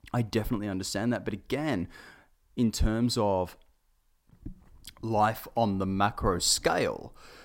I definitely understand that. But again, in terms of life on the macro scale,